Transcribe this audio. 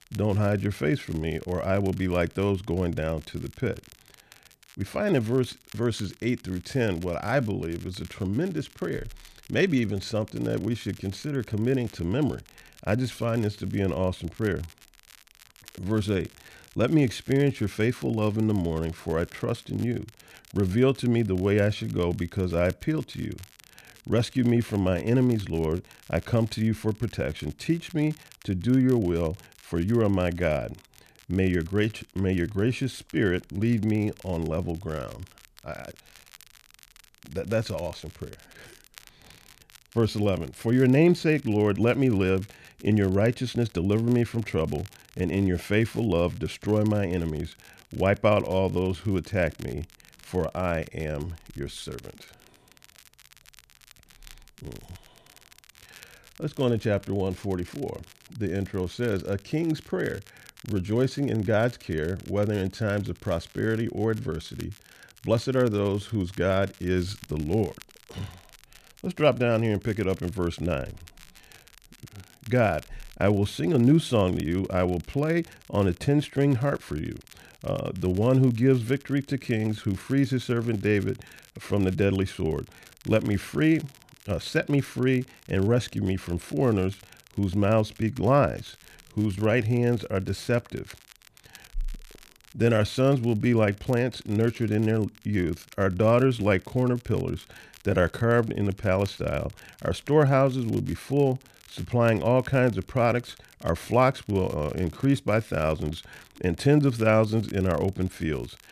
Don't hide your face from me, or I will be like those going down to the pit. We find in verse, verses 8 through 10, what I believe is a tremendous prayer, maybe even something that we should consider committing to memory. I just find this to be an awesome prayer. Verse 8: Let me experience your faithful love in the morning, for I trust in you. Reveal to me the way I should go, because I appeal to you. Rescue me from my enemies, Lord. I come to you for protection. Teach me to do your will, for you are my God. May your, great, may your gracious spirit lead me on level ground. I, that, that's an awesome prayer. Verse 11 For your namesake, Lord, let me live. In your righteousness, deliver me from trouble. And in your faithful love, destroy my enemies. Wipe out all those who attack me, for I am your servant let's go on to chapter 144 the intro says a king's prayer rejoicing in god's care whether in times of prosperity or adversity blessed are those whose god is the lord. let's drop down here and pick it up in verse nine god i will sing a new song to you i will play on a ten string harp for you uh, the one who gives victory to kings who frees his servant david from the deadly sword let me free. Uh, set me free and rescue me from foreigners whose mouths speak lies, whose right hands are deceptive. Then our sons will be like plants nurtured in their youth, our daughters like corner pillars that are carved in the palace style, our storehouses will be full. Supplying all kinds of products, our flocks will uh, increase by thousands and tens of thousands in our open fields.